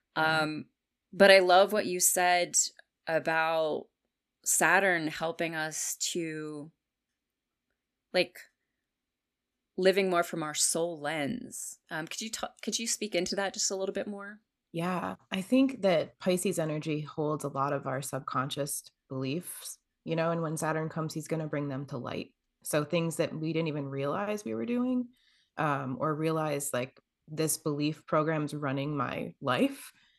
mm-hmm. um, but i love what you said about Saturn helping us to like living more from our soul lens. Um could you talk could you speak into that just a little bit more? Yeah, I think that Pisces energy holds a lot of our subconscious beliefs, you know, and when Saturn comes, he's going to bring them to light. So things that we didn't even realize we were doing um or realize like this belief program's running my life,